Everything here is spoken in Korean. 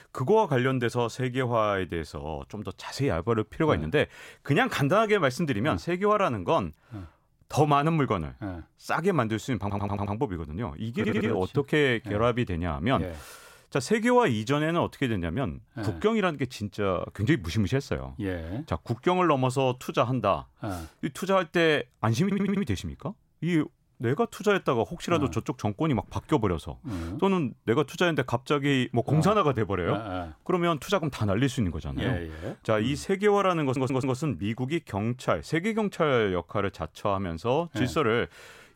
그거와 관련돼서 세계화에 대해서 좀더 자세히 알아를 필요가 어. 있는데 그냥 간단하게 말씀드리면 어. 세계화라는 건 어. 더 많은 물건을 예. 싸게 만들 수 있는 방법이거든요. 이게 그렇지. 어떻게 결합이 예. 되냐하면, 예. 자 세계화 이전에는 어떻게 되냐면 예. 국경이라는 게 진짜 굉장히 무시무시했어요. 예. 자 국경을 넘어서 투자한다. 예. 이 투자할 때 안심이 되십니까? 이 내가 투자했다가 혹시라도 예. 저쪽 정권이 막 바뀌어 버려서 음. 또는 내가 투자했는데 갑자기 뭐 공산화가 돼버려요. 아. 아. 아. 그러면 투자금 다 날릴 수 있는 거잖아요. 예. 예. 자이 음. 세계화라는 것은 미국이 경찰 세계 경찰 역할을 자처하면서 질서를 예.